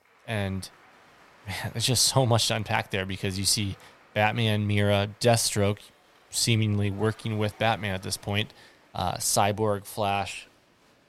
and man, there's just so much to unpack there because you see Batman, Mira, Deathstroke seemingly working with Batman at this point, uh, Cyborg, Flash,